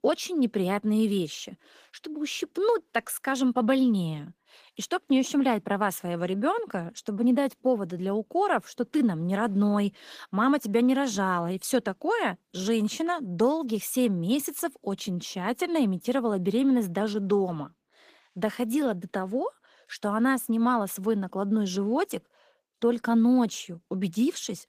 очень неприятные вещи, чтобы ущипнуть, так скажем, побольнее. И чтобы не ущемлять права своего ребенка, чтобы не дать повода для укоров, что ты нам не родной, мама тебя не рожала и все такое, женщина долгих 7 месяцев очень тщательно имитировала беременность даже дома. Доходила до того, что она снимала свой накладной животик, только ночью,